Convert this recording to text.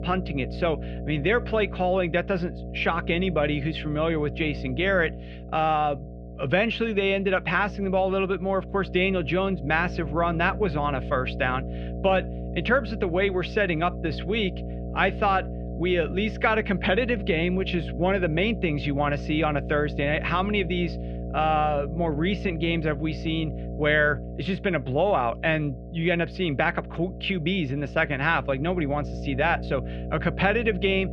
punting it. So, I mean, their play calling—that doesn't shock anybody who's familiar with Jason Garrett. Uh, eventually, they ended up passing the ball a little bit more. Of course, Daniel Jones' massive run that was on a first down. But in terms of the way we're setting up this week, I thought we at least got a competitive game, which is one of the main things you want to see on a Thursday night. How many of these? uh more recent games have we seen where it's just been a blowout and you end up seeing backup Q- Q- Q- qb's in the second half like nobody wants to see that so a competitive game